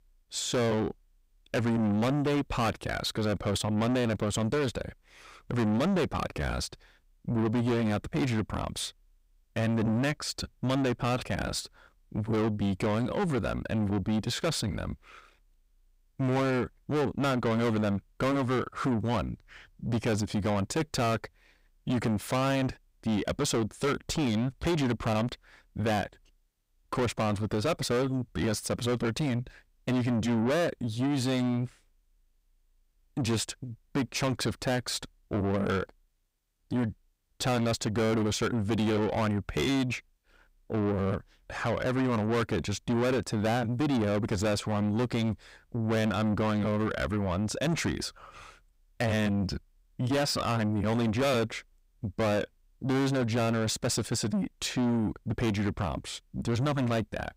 so every monday podcast because i post on monday and i post on thursday every monday podcast we'll be giving out the pager to prompts and the next monday podcast we will be going over them and we'll be discussing them more well not going over them going over who won because if you go on tiktok you can find the episode 13 page to prompt that corresponds with this episode, because it's episode 13. And you can do using just big chunks of text or you're telling us to go to a certain video on your page or however you want to work it, just do it to that video because that's where I'm looking when I'm going over everyone's entries. And yes, I'm the only judge. But there is no genre specificity to the page reader prompts. There's nothing like that.